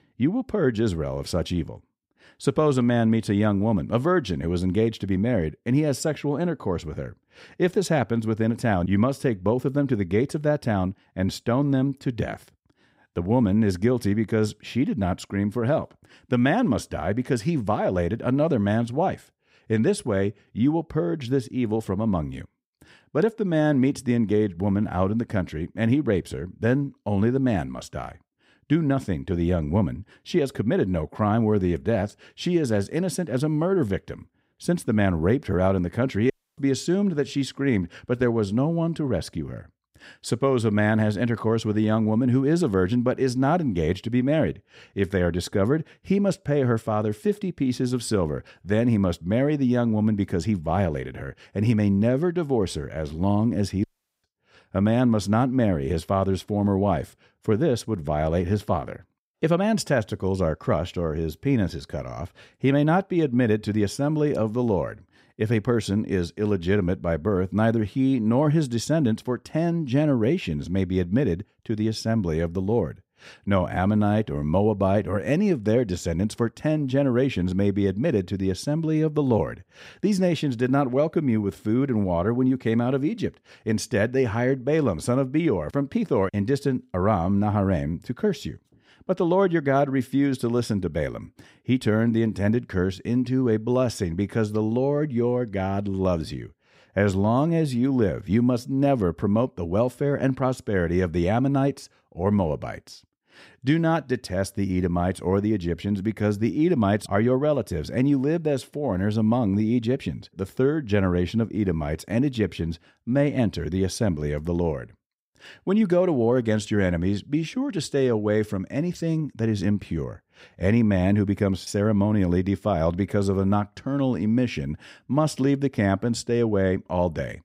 you will purge Israel of such evil. Suppose a man meets a young woman, a virgin who was engaged to be married, and he has sexual intercourse with her. If this happens within a town, you must take both of them to the gates of that town and stone them to death. The woman is guilty because she did not scream for help. The man must die because he violated another man's wife In this way, you will purge this evil from among you. But if the man meets the engaged woman out in the country and he rapes her, then only the man must die. Do nothing to the young woman. She has committed no crime worthy of death. She is as innocent as a murder victim. Since the man raped her out in the country, must be assumed that she screamed, but there was no one to rescue her. Suppose a man has intercourse with a young woman who is a virgin, but is not engaged to be married. If they are discovered, he must pay her father fifty pieces of silver. Then he must marry the young woman because he violated her, and he may never divorce her as long as he A man must not marry his father's former wife for this would violate his father. If a man's testicles are crushed or his penis is cut off, he may not be admitted to the assembly of the Lord. If a person is illegitimate by birth, neither he nor his descendants for ten generations may be admitted to the assembly of the Lord. No Ammonite or Moabite or any of their descendants for ten generations may be admitted to the assembly of the Lord. These nations did not welcome you with food and water when you came out of Egypt. Instead, they hired Balaam, son of Beor from Pethor in distant Aram Naharem, to curse you. But the Lord, your God refused to listen to Balaam. He turned the intended curse into a blessing because the Lord your God loves you as long as you live. you must never promote the welfare and prosperity of the Ammonites or Moabites. Do not detest the Edomites or the Egyptians, because the Edomites are your relatives, and you lived as foreigners among the Egyptians. The third generation of Edomites and Egyptians may enter the assembly of the Lord. When you go to war against your enemies, be sure to stay away from anything that is impure. Any man who becomes ceremonially defiled because of a nocturnal emission must leave the camp and stay away all day.